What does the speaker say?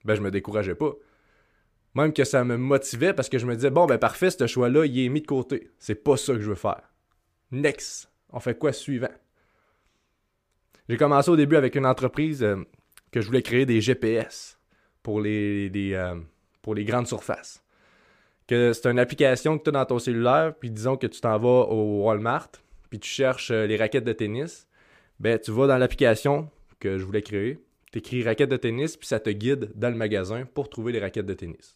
ben je me décourageais pas. Même que ça me motivait parce que je me disais, bon, ben parfait, ce choix-là, il est mis de côté. C'est pas ça que je veux faire. Next. On fait quoi suivant? J'ai commencé au début avec une entreprise euh, que je voulais créer des GPS pour les, les, les, euh, pour les grandes surfaces. que C'est une application que tu as dans ton cellulaire, puis disons que tu t'en vas au Walmart. Puis tu cherches les raquettes de tennis, ben, tu vas dans l'application que je voulais créer, tu écris raquettes de tennis, puis ça te guide dans le magasin pour trouver les raquettes de tennis.